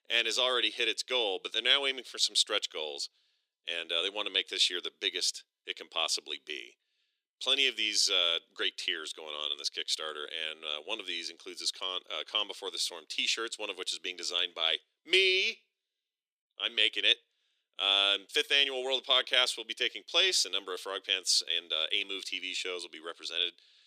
and has already hit its goal. But they're now aiming for some stretch goals, and uh, they want to make this year the biggest it can possibly be. Plenty of these uh, great tiers going on in this Kickstarter, and uh, one of these includes this Con- uh, "calm before the storm" T-shirts, one of which is being designed by me. I'm making it. Uh, fifth annual World Podcast will be taking place. A number of Frog Pants and uh, A Move TV shows will be represented.